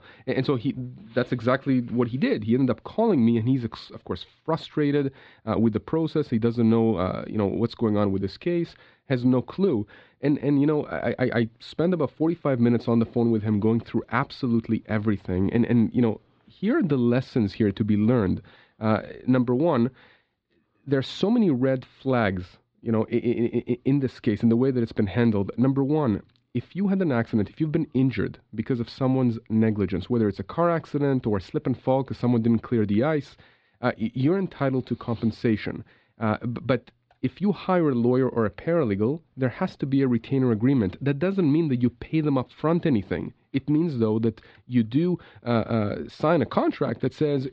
And so he that's exactly what he did. He ended up calling me. And he's of course frustrated uh, with the process. He doesn't know uh, you know what's going on with this case. Has no clue, and and you know I I spend about forty five minutes on the phone with him going through absolutely everything, and and you know here are the lessons here to be learned. Uh, number one, there are so many red flags, you know, in, in, in this case in the way that it's been handled. Number one, if you had an accident, if you've been injured because of someone's negligence, whether it's a car accident or a slip and fall because someone didn't clear the ice, uh, you're entitled to compensation, uh, but if you hire a lawyer or a paralegal there has to be a retainer agreement that doesn't mean that you pay them up front anything it means though that you do uh, uh, sign a contract that says